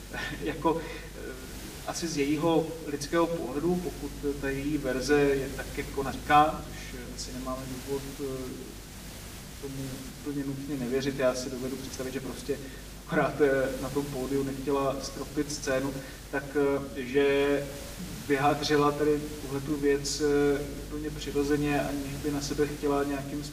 jako, asi z jejího lidského pohledu, pokud ta její verze je tak, jak ona říká, což asi nemáme důvod tomu úplně nutně nevěřit. Já si dovedu představit, že prostě akorát na tom pódiu nechtěla stropit scénu, takže že vyhádřila tady tu věc úplně přirozeně, aniž by na sebe chtěla nějakým